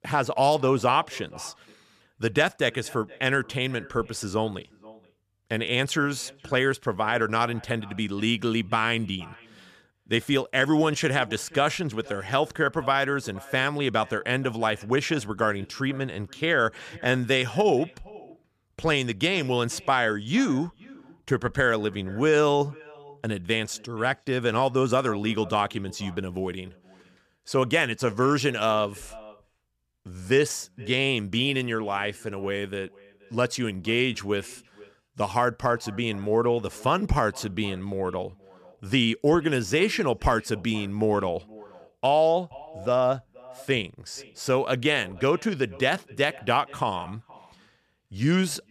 has all those options. The death deck is for entertainment purposes only. And answers players provide are not intended to be legally binding. They feel everyone should have discussions with their healthcare providers and family about their end of life wishes regarding treatment and care. And they hope playing the game will inspire you to prepare a living will, an advanced directive, and all those other legal documents you've been avoiding. So, again, it's a version of this game being in your life in a way that lets you engage with the hard parts of being mortal the fun parts of being mortal the organizational parts of being mortal all the things so again go to the use